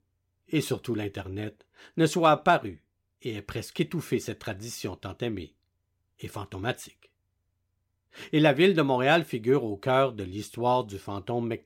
et surtout l'Internet ne soient apparus et aient presque étouffé cette tradition tant aimée et fantomatique. Et la ville de Montréal figure au cœur de l'histoire du fantôme